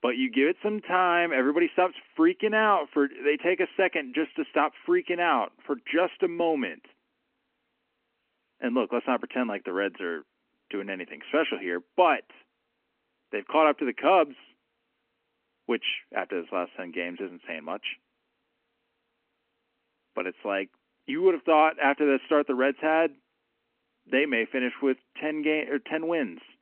but you give it some time. Everybody stops freaking out for they take a second just to stop freaking out for just a moment. And look, let's not pretend like the Reds are doing anything special here but they've caught up to the cubs which after this last 10 games isn't saying much but it's like you would have thought after the start the reds had they may finish with 10 game or 10 wins